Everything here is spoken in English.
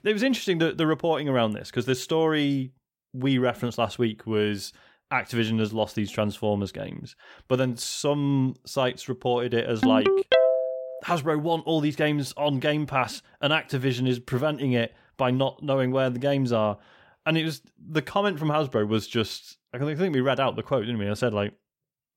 it was interesting that the reporting around this because the story we referenced last week was activision has lost these transformers games but then some sites reported it as like Hasbro want all these games on Game Pass and Activision is preventing it by not knowing where the games are. And it was the comment from Hasbro was just I think we read out the quote, didn't we? I said like